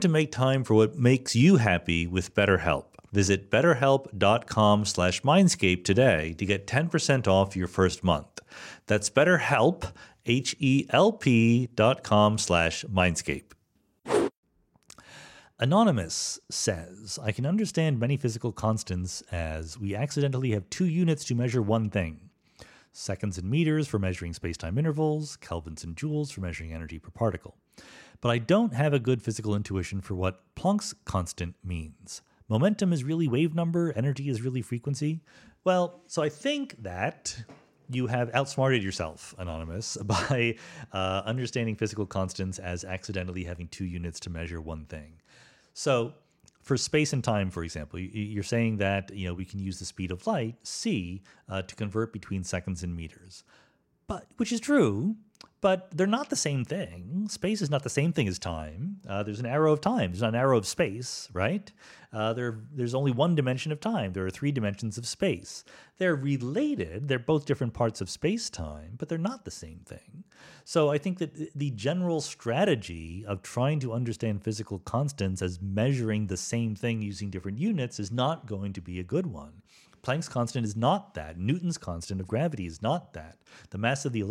to make time for what makes you happy with BetterHelp. Visit BetterHelp.com/Mindscape today to get 10% off your first month. That's BetterHelp, H-E-L-P.com/Mindscape. Anonymous says, "I can understand many physical constants as we accidentally have two units to measure one thing: seconds and meters for measuring space-time intervals, kelvins and joules for measuring energy per particle." But I don't have a good physical intuition for what Planck's constant means. Momentum is really wave number. Energy is really frequency. Well, so I think that you have outsmarted yourself, anonymous, by uh, understanding physical constants as accidentally having two units to measure one thing. So, for space and time, for example, you're saying that you know we can use the speed of light, c, uh, to convert between seconds and meters. But which is true. But they're not the same thing. Space is not the same thing as time. Uh, there's an arrow of time. There's not an arrow of space, right? Uh, there, there's only one dimension of time. There are three dimensions of space. They're related, they're both different parts of space time, but they're not the same thing. So I think that the general strategy of trying to understand physical constants as measuring the same thing using different units is not going to be a good one. Planck's constant is not that. Newton's constant of gravity is not that. The mass of the